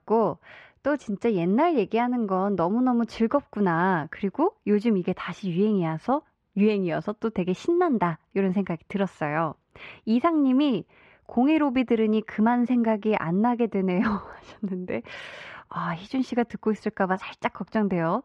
또 진짜 옛날 얘기하는 건 너무너무 즐겁구나. 그리고 요즘 이게 다시 유행이어서 유행이어서 또 되게 신난다. 이런 생각이 들었어요. 이상님이 공1 로비 들으니 그만 생각이 안 나게 되네요. 하셨는데. 아, 희준 씨가 듣고 있을까봐 살짝 걱정돼요.